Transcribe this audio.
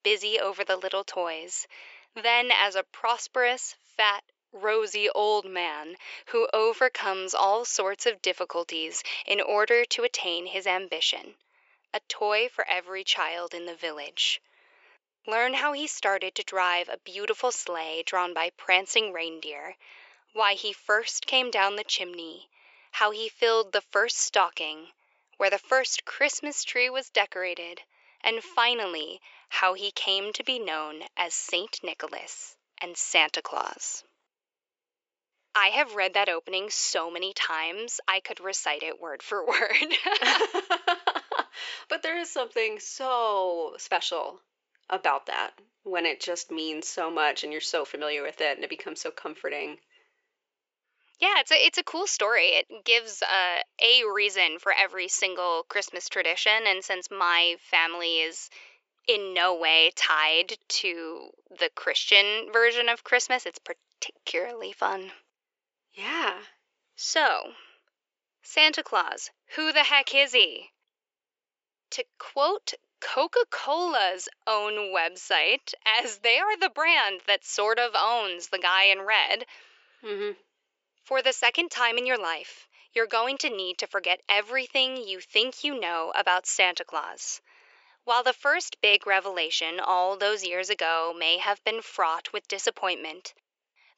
busy over the little toys, then as a prosperous, fat, Rosy old man who overcomes all sorts of difficulties in order to attain his ambition. A toy for every child in the village. Learn how he started to drive a beautiful sleigh drawn by prancing reindeer, why he first came down the chimney, how he filled the first stocking, where the first Christmas tree was decorated, and finally, how he came to be known as St. Nicholas and Santa Claus. I have read that opening so many times, I could recite it word for word. but there is something so special about that when it just means so much and you're so familiar with it and it becomes so comforting. Yeah, it's a, it's a cool story. It gives uh, a reason for every single Christmas tradition. And since my family is in no way tied to the Christian version of Christmas, it's particularly fun. Yeah. So, Santa Claus, who the heck is he? To quote Coca Cola's own website, as they are the brand that sort of owns the guy in red, mm-hmm. for the second time in your life, you're going to need to forget everything you think you know about Santa Claus. While the first big revelation all those years ago may have been fraught with disappointment,